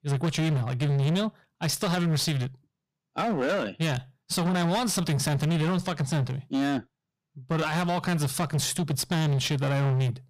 like, what's your email? I give him the email. I still haven't received it. Oh, really? Yeah. So when I want something sent to me, they don't fucking send it to me. Yeah. But I have all kinds of fucking stupid spam and shit that I don't need.